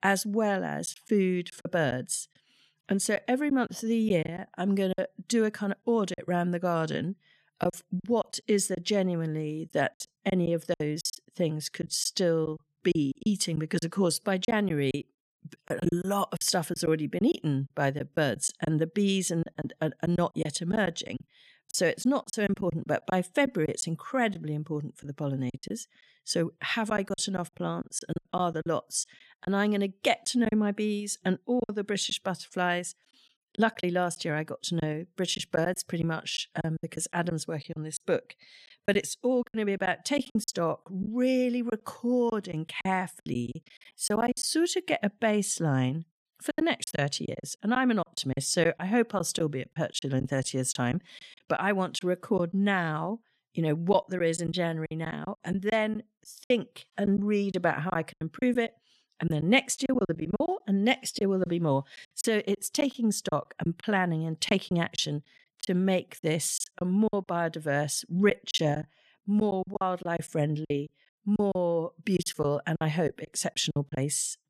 as well as food for birds. And so every month of the year, I'm going to do a kind of audit around the garden of what is there genuinely that any of those things could still be eating because of course by january a lot of stuff has already been eaten by the birds and the bees and, and, and are not yet emerging so it's not so important but by february it's incredibly important for the pollinators so have i got enough plants and are the lots and i'm going to get to know my bees and all the british butterflies Luckily, last year I got to know British birds pretty much um, because Adam's working on this book. But it's all going to be about taking stock, really recording carefully, so I sort of get a baseline for the next thirty years. And I'm an optimist, so I hope I'll still be at Perchill in thirty years' time. But I want to record now, you know, what there is in January now, and then think and read about how I can improve it. And then next year will there be more? And next year will there be more. So it's taking stock and planning and taking action to make this a more biodiverse, richer, more wildlife friendly, more beautiful and I hope exceptional place.